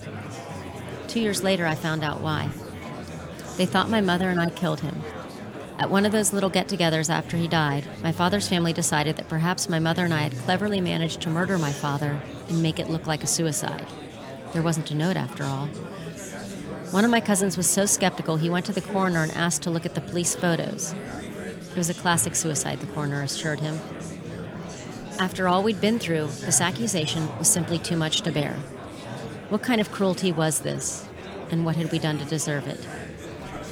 Two years later, I found out why. They thought my mother and I killed him. At one of those little get togethers after he died, my father's family decided that perhaps my mother and I had cleverly managed to murder my father and make it look like a suicide. There wasn't a note, after all. One of my cousins was so skeptical, he went to the coroner and asked to look at the police photos. It was a classic suicide, the coroner assured him. After all we'd been through, this accusation was simply too much to bear. What kind of cruelty was this, and what had we done to deserve it?